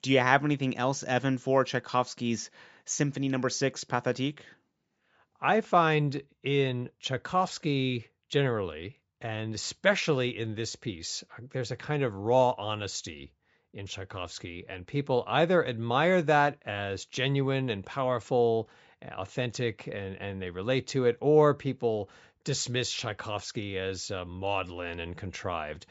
Do you have anything else, Evan, for Tchaikovsky's Symphony Number no. Six, Pathetique? I find in Tchaikovsky generally, and especially in this piece, there's a kind of raw honesty in Tchaikovsky, and people either admire that as genuine and powerful, and authentic, and and they relate to it, or people. Dismiss Tchaikovsky as uh, maudlin and contrived.